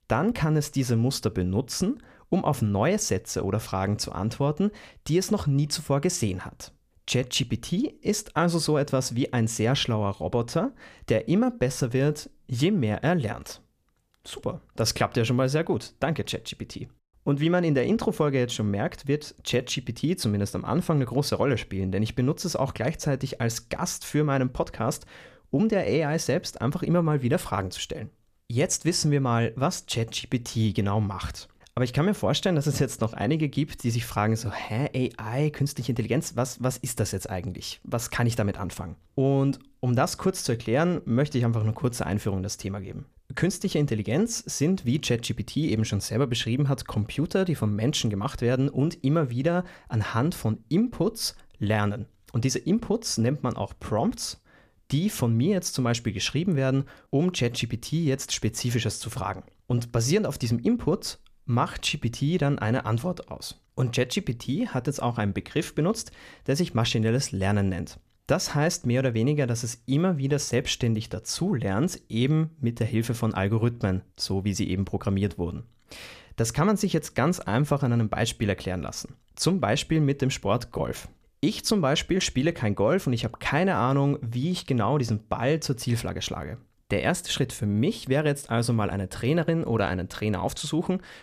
dann kann es diese Muster benutzen, um auf neue Sätze oder Fragen zu antworten, die es noch nie zuvor gesehen hat. ChatGPT ist also so etwas wie ein sehr schlauer Roboter, der immer besser wird, je mehr er lernt. Super, das klappt ja schon mal sehr gut. Danke, ChatGPT. Und wie man in der Intro-Folge jetzt schon merkt, wird ChatGPT zumindest am Anfang eine große Rolle spielen, denn ich benutze es auch gleichzeitig als Gast für meinen Podcast, um der AI selbst einfach immer mal wieder Fragen zu stellen. Jetzt wissen wir mal, was ChatGPT genau macht. Aber ich kann mir vorstellen, dass es jetzt noch einige gibt, die sich fragen, so, hey AI, künstliche Intelligenz, was, was ist das jetzt eigentlich? Was kann ich damit anfangen? Und um das kurz zu erklären, möchte ich einfach eine kurze Einführung in das Thema geben. Künstliche Intelligenz sind, wie ChatGPT eben schon selber beschrieben hat, Computer, die von Menschen gemacht werden und immer wieder anhand von Inputs lernen. Und diese Inputs nennt man auch Prompts. Die von mir jetzt zum Beispiel geschrieben werden, um ChatGPT Jet jetzt Spezifisches zu fragen. Und basierend auf diesem Input macht GPT dann eine Antwort aus. Und ChatGPT Jet hat jetzt auch einen Begriff benutzt, der sich maschinelles Lernen nennt. Das heißt mehr oder weniger, dass es immer wieder selbstständig dazu lernt, eben mit der Hilfe von Algorithmen, so wie sie eben programmiert wurden. Das kann man sich jetzt ganz einfach an einem Beispiel erklären lassen. Zum Beispiel mit dem Sport Golf. Ich zum Beispiel spiele kein Golf und ich habe keine Ahnung, wie ich genau diesen Ball zur Zielflagge schlage. Der erste Schritt für mich wäre jetzt also mal eine Trainerin oder einen Trainer aufzusuchen